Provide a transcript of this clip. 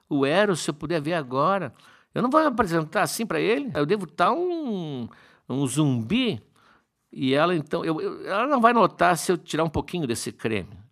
o Eros se eu puder ver agora? Eu não vou me apresentar assim para ele. Eu devo estar um, um zumbi?" E ela, então, eu, eu, ela não vai notar se eu tirar um pouquinho desse creme.